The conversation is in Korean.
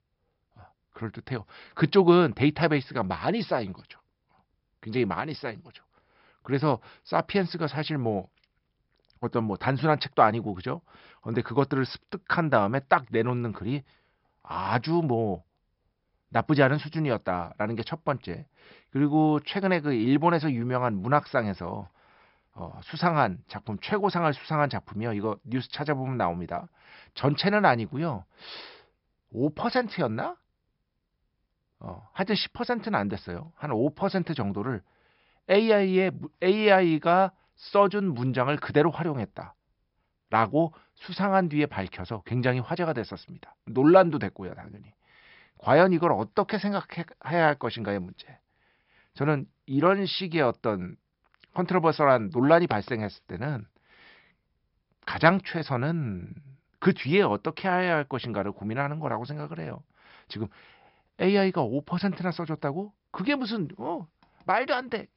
그럴듯해요. 그쪽은 데이터베이스가 많이 쌓인 거죠. 굉장히 많이 쌓인 거죠. 그래서 사피엔스가 사실 뭐 어떤 뭐 단순한 책도 아니고, 그죠? 그런데 그것들을 습득한 다음에 딱 내놓는 글이 아주 뭐 나쁘지 않은 수준이었다라는 게첫 번째. 그리고 최근에 그 일본에서 유명한 문학상에서 어, 수상한 작품, 최고상을 수상한 작품이요. 이거 뉴스 찾아보면 나옵니다. 전체는 아니고요. 5%였나? 어, 하여튼 10%는 안 됐어요. 한5% 정도를 AI에, AI가 써준 문장을 그대로 활용했다. 라고 수상한 뒤에 밝혀서 굉장히 화제가 됐었습니다. 논란도 됐고요, 당연히. 과연 이걸 어떻게 생각해야 할 것인가의 문제. 저는 이런 식의 어떤 컨트롤버설한 논란이 발생했을 때는 가장 최선은 그 뒤에 어떻게 해야 할 것인가를 고민하는 거라고 생각을 해요. 지금. AI가 5%나 써줬다고? 그게 무슨, 어, 말도 안 돼!